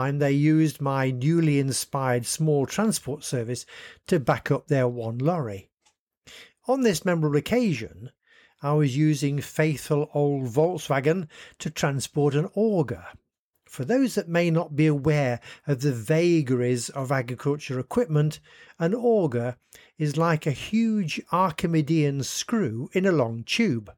they used my newly inspired small transport service to back up their one lorry on this memorable occasion i was using faithful old volkswagen to transport an auger for those that may not be aware of the vagaries of agriculture equipment an auger is like a huge archimedean screw in a long tube